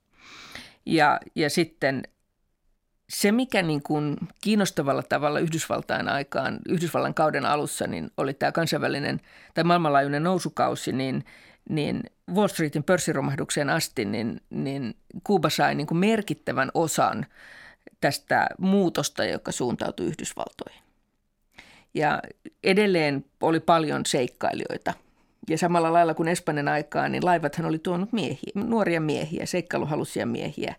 Ja, ja sitten se, mikä niin kuin kiinnostavalla tavalla Yhdysvaltain aikaan, Yhdysvallan kauden alussa, niin oli tämä kansainvälinen tai maailmanlaajuinen nousukausi, niin, niin Wall Streetin pörssiromahdukseen asti, niin, niin Kuuba sai niin kuin merkittävän osan tästä muutosta, joka suuntautui Yhdysvaltoihin. Ja edelleen oli paljon seikkailijoita ja samalla lailla kuin Espanjan aikaa, niin laivathan oli tuonut miehiä, nuoria miehiä, seikkailuhalusia miehiä